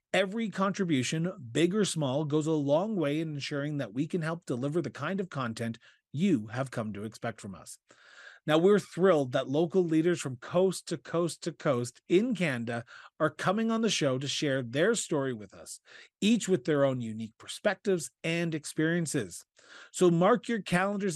Every contribution, big or small, goes a long way in ensuring that we can help deliver the kind of content you have come to expect from us. Now, we're thrilled that local leaders from coast to coast to coast in Canada are coming on the show to share their story with us, each with their own unique perspectives and experiences. So, mark your calendars